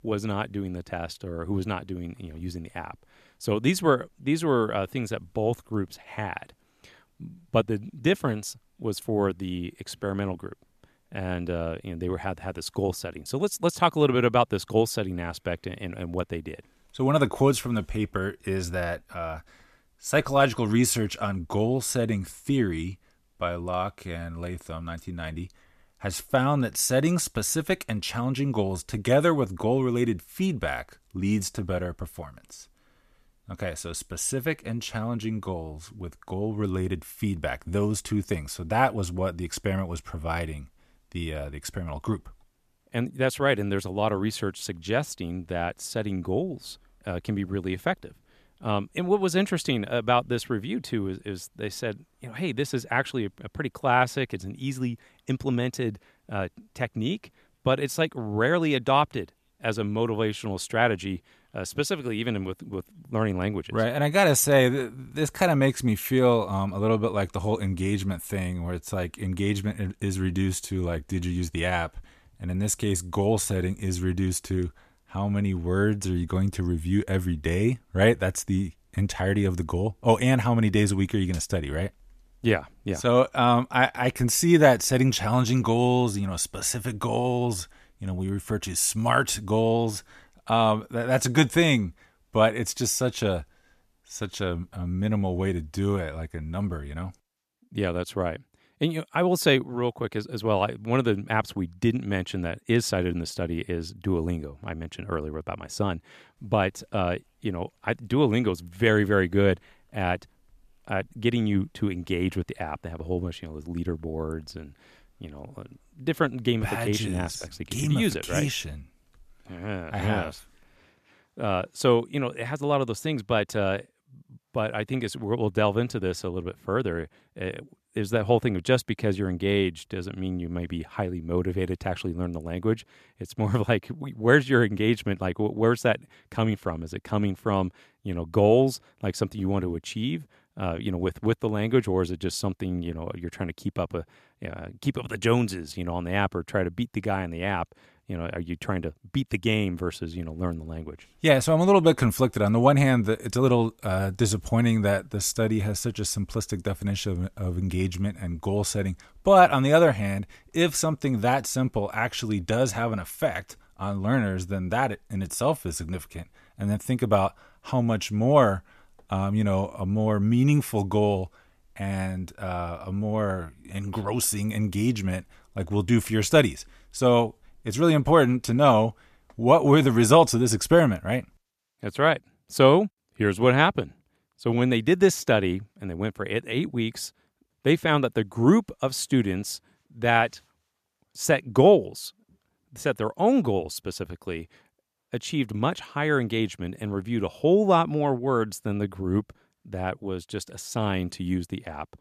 was not doing the test or who was not doing, you know, using the app. So these were these were uh, things that both groups had, but the difference was for the experimental group, and uh, you know they were had had this goal setting. So let's let's talk a little bit about this goal setting aspect and and what they did. So one of the quotes from the paper is that uh, psychological research on goal setting theory by Locke and Latham, 1990. Has found that setting specific and challenging goals together with goal related feedback leads to better performance. Okay, so specific and challenging goals with goal related feedback, those two things. So that was what the experiment was providing the, uh, the experimental group. And that's right, and there's a lot of research suggesting that setting goals uh, can be really effective. Um, and what was interesting about this review, too, is, is they said, you know, hey, this is actually a, a pretty classic. It's an easily implemented uh, technique, but it's like rarely adopted as a motivational strategy, uh, specifically even with, with learning languages. Right. And I got to say, this kind of makes me feel um, a little bit like the whole engagement thing where it's like engagement is reduced to like, did you use the app? And in this case, goal setting is reduced to. How many words are you going to review every day? Right, that's the entirety of the goal. Oh, and how many days a week are you going to study? Right. Yeah. Yeah. So um, I I can see that setting challenging goals, you know, specific goals. You know, we refer to smart goals. Um, th- that's a good thing, but it's just such a such a, a minimal way to do it, like a number. You know. Yeah, that's right. And you, know, I will say real quick as, as well. I, one of the apps we didn't mention that is cited in the study is Duolingo. I mentioned earlier about my son, but uh, you know, I, Duolingo is very, very good at at getting you to engage with the app. They have a whole bunch, you know, with leaderboards and you know, different gamification right? aspects. Yeah, gamification. I has. have. Uh, so you know, it has a lot of those things, but uh, but I think it's we'll, we'll delve into this a little bit further. It, is that whole thing of just because you're engaged doesn't mean you may be highly motivated to actually learn the language? It's more of like, where's your engagement? Like, where's that coming from? Is it coming from you know goals, like something you want to achieve, uh, you know, with with the language, or is it just something you know you're trying to keep up a uh, keep up the Joneses, you know, on the app or try to beat the guy on the app? You know, are you trying to beat the game versus you know learn the language? Yeah, so I'm a little bit conflicted. On the one hand, it's a little uh, disappointing that the study has such a simplistic definition of, of engagement and goal setting. But on the other hand, if something that simple actually does have an effect on learners, then that in itself is significant. And then think about how much more, um, you know, a more meaningful goal and uh, a more engrossing engagement like will do for your studies. So it's really important to know what were the results of this experiment right that's right so here's what happened so when they did this study and they went for it eight, eight weeks they found that the group of students that set goals set their own goals specifically achieved much higher engagement and reviewed a whole lot more words than the group that was just assigned to use the app